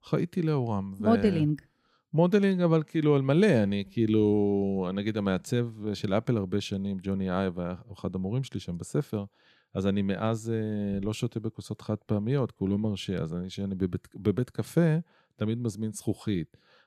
ו... מודלינג אבל כאילו על מלא, אני כאילו, נגיד המעצב של אפל הרבה שנים, ג'וני אייב היה אחד המורים שלי שם בספר, אז אני מאז לא שותה בכוסות חד פעמיות, כי הוא לא מרשה, אז אני שאני בבית, בבית קפה, תמיד מזמין זכוכית,